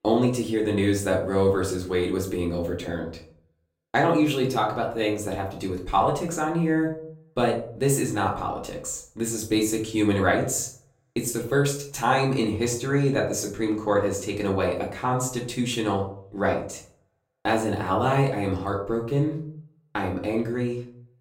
only to hear the news that roe vs wade was being overturned. i don't usually talk about things that have to do with politics on here but this is not politics this is basic human rights it's the first time in history that the supreme court has taken away a constitutional right as an ally i am heartbroken i am angry